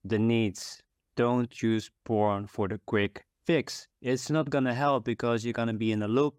the needs. Don't use porn for the quick fix. It's not going to help because you're going to be in a loop.